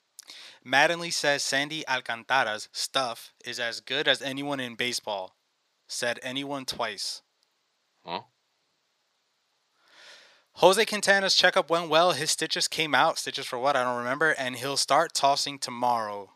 Maddenly says Sandy Alcantara's stuff is as good as anyone in baseball. Said anyone twice. Huh? Jose Quintana's checkup went well. His stitches came out. Stitches for what? I don't remember. And he'll start tossing tomorrow